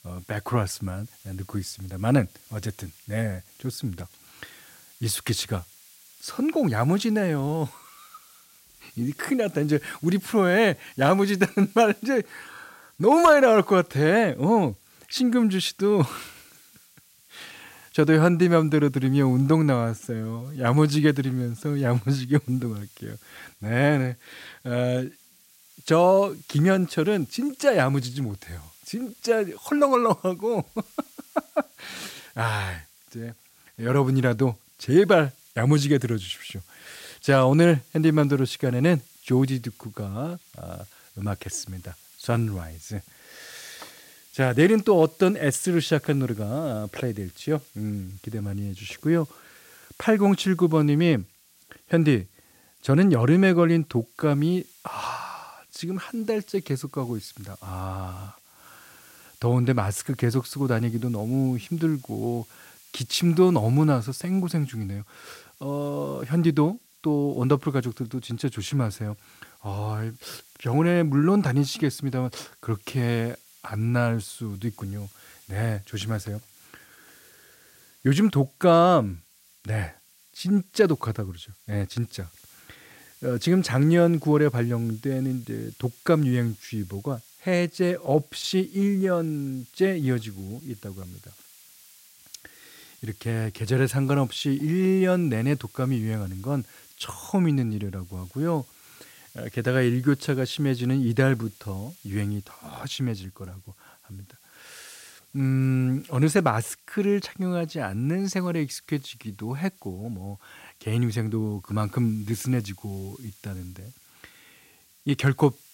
어, 백로아스만 늦고 있습니다. 많은 어쨌든 네 좋습니다. 이숙희 씨가 선공 야무지네요. 이일크다 이제, 이제 우리 프로에 야무지다는 말 이제 너무 많이 나올 것 같아. 어 신금주 씨도. 저도 현디맘대로 들으며 운동 나왔어요. 야무지게 들으면서 야무지게 운동할게요. 네, 네. 어, 저 김현철은 진짜 야무지지 못해요. 진짜 헐렁헐렁하고. 아 이제 여러분이라도 제발 야무지게 들어주십시오. 자, 오늘 현디맘대로 시간에는 조지 듀쿠가 음악했습니다. Sunrise. 자, 내린또 어떤 S로 시작한 노래가 플레이 될지요? 음, 기대 많이 해주시고요. 8079번님이, 현디, 저는 여름에 걸린 독감이, 아, 지금 한 달째 계속 가고 있습니다. 아, 더운데 마스크 계속 쓰고 다니기도 너무 힘들고, 기침도 너무 나서 생 고생 중이네요. 어, 현디도 또 원더풀 가족들도 진짜 조심하세요. 아, 병원에 물론 다니시겠습니다만, 그렇게, 안날 수도 있군요. 네, 조심하세요. 요즘 독감, 네, 진짜 독하다 그러죠. 네, 진짜. 어, 지금 작년 9월에 발령된 이제 독감 유행 주의보가 해제 없이 1년째 이어지고 있다고 합니다. 이렇게 계절에 상관없이 1년 내내 독감이 유행하는 건 처음 있는 일이라고 하고요. 게다가 일교차가 심해지는 이달부터 유행이 더 심해질 거라고 합니다. 음 어느새 마스크를 착용하지 않는 생활에 익숙해지기도 했고 뭐 개인 위생도 그만큼 느슨해지고 있다는데 이게 결코